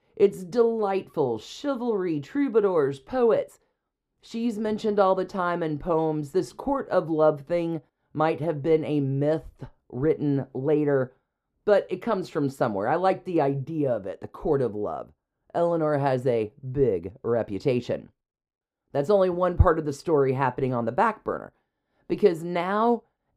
It's delightful, chivalry, troubadours, poets. She's mentioned all the time in poems. This court of love thing might have been a myth written later, but it comes from somewhere. I like the idea of it, the court of love. Eleanor has a big reputation. That's only one part of the story happening on the back burner because now